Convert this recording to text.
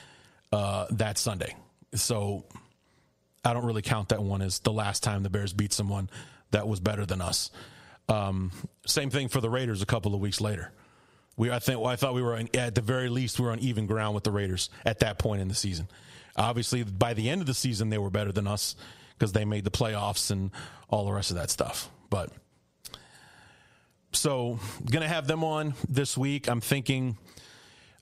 uh, that Sunday. So I don't really count that one as the last time the Bears beat someone that was better than us. Um, same thing for the Raiders. A couple of weeks later, we I think well, I thought we were in, at the very least we were on even ground with the Raiders at that point in the season. Obviously, by the end of the season, they were better than us because they made the playoffs and all the rest of that stuff. But so gonna have them on this week I'm thinking